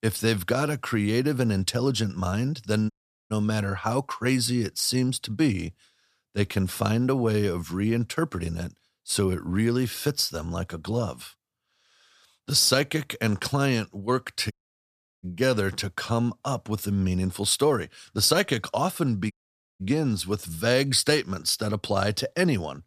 If they've got a creative and intelligent mind, then no matter how crazy it seems to be, they can find a way of reinterpreting it so it really fits them like a glove. The psychic and client work together to come up with a meaningful story. The psychic often begins with vague statements that apply to anyone.